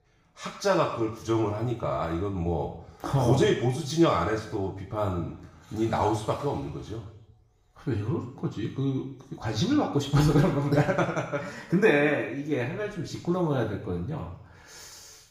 학자가 그걸 부정을 하니까 이건 뭐고저의 어. 보수 진영 안에서도 비판이 나올 수밖에 없는 거죠. 왜 그럴 거지? 그 관심을 받고 싶어서 그런 건가? 네. 근데 이게 한 가지 좀 짚고 넘어가야 될 거는요.